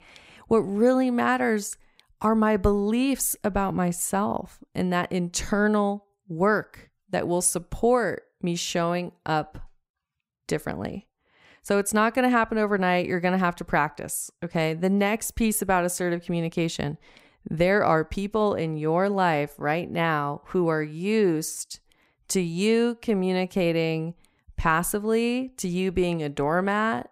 What really matters are my beliefs about myself and that internal work that will support me showing up. Differently. So it's not going to happen overnight. You're going to have to practice. Okay. The next piece about assertive communication there are people in your life right now who are used to you communicating passively, to you being a doormat,